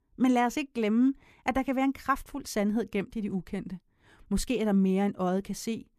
Men lad os ikke glemme, at der kan være en kraftfuld sandhed gemt i de ukendte. Måske er der mere end øjet kan se,